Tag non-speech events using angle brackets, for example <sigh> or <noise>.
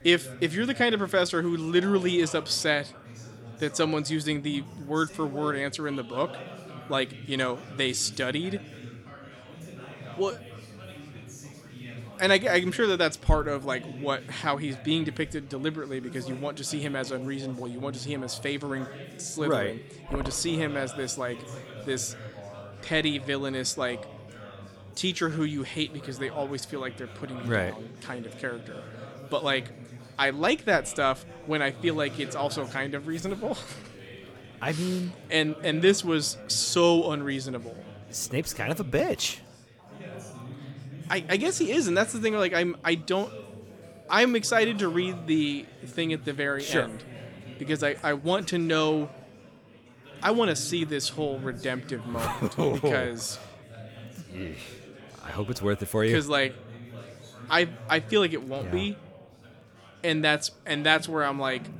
if if you're the kind of professor who literally is upset that someone's using the word for word answer in the book like you know they studied what well, and I, i'm sure that that's part of like what how he's being depicted deliberately because you want to see him as unreasonable you want to see him as favoring Slytherin, right. you want to see him as this like this petty villainous like teacher who you hate because they always feel like they're putting you right. down kind of character. But like, I like that stuff when I feel like it's also kind of reasonable. <laughs> I mean, and, and this was so unreasonable. Snape's kind of a bitch. I, I guess he is. And that's the thing. Like I'm, I don't, I'm excited to read the thing at the very sure. end because I, I want to know, I want to see this whole redemptive moment <laughs> because I hope it's worth it for you cuz like I I feel like it won't yeah. be and that's and that's where I'm like